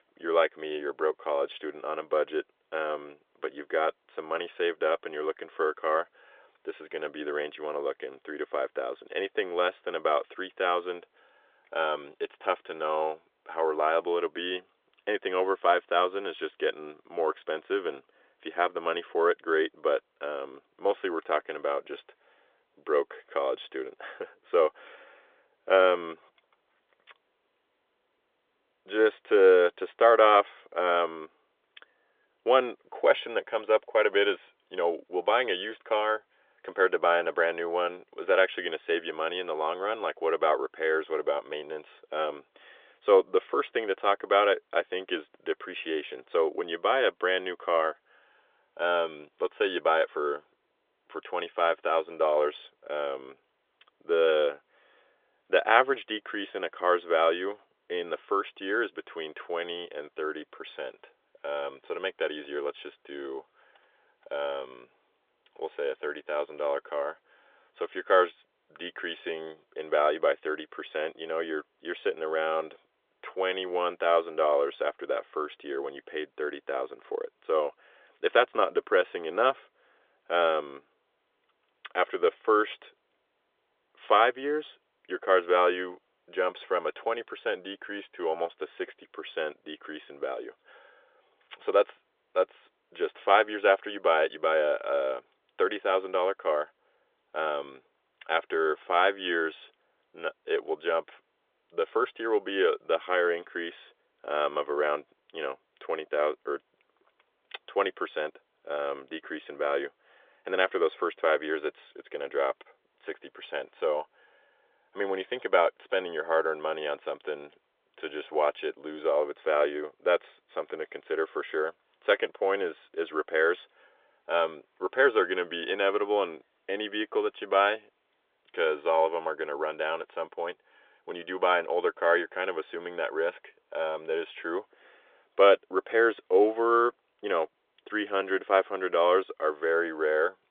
you're like me, you're a broke college student on a budget, um, but you've got some money saved up and you're looking for a car. This is gonna be the range you want to look in three 000 to five thousand. Anything less than about three thousand, um, it's tough to know how reliable it'll be. Anything over five thousand is just getting more expensive, and if you have the money for it, great. But um, mostly we're talking about just broke college student, so. Um just to to start off um one question that comes up quite a bit is you know will buying a used car compared to buying a brand new one is that actually going to save you money in the long run like what about repairs what about maintenance um so the first thing to talk about it I think is depreciation so when you buy a brand new car um let's say you buy it for for $25,000 um the the average decrease in a car's value in the first year is between 20 and 30 percent um, so to make that easier let's just do um, we'll say a $30000 car so if your car's decreasing in value by 30 percent you know you're, you're sitting around $21000 after that first year when you paid 30000 for it so if that's not depressing enough um, after the first five years Your car's value jumps from a twenty percent decrease to almost a sixty percent decrease in value. So that's that's just five years after you buy it. You buy a thirty thousand dollar car. Um, After five years, it will jump. The first year will be the higher increase um, of around you know twenty thousand or twenty percent decrease in value, and then after those first five years, it's it's gonna drop sixty percent. So. I mean, when you think about spending your hard-earned money on something to just watch it lose all of its value, that's something to consider for sure. Second point is is repairs. Um, repairs are going to be inevitable in any vehicle that you buy, because all of them are going to run down at some point. When you do buy an older car, you're kind of assuming that risk. Um, that is true, but repairs over you know three hundred, five hundred dollars are very rare,